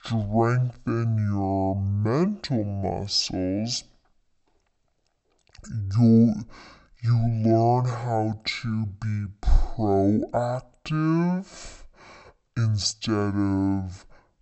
your mental muscles you you learn how to be proactive instead of